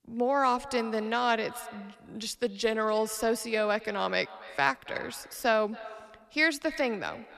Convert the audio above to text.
more often than not, it's just the general socioeconomic factors. So here's the thing though.